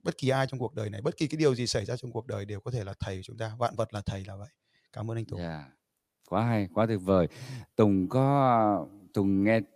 bất kỳ ai trong cuộc đời này bất kỳ cái điều gì xảy ra trong cuộc đời đều có thể là thầy của chúng ta vạn vật là thầy là vậy cảm ơn anh Tùng. Yeah. Quá hay, quá tuyệt vời. Ừ. Tùng có Tùng nghe